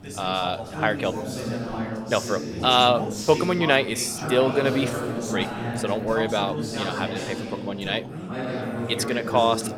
hire Kelvin. No, for real. Uh, Pokemon Unite is still gonna be f- free, so don't worry about you know having to pay for Pokemon Unite. It's gonna cost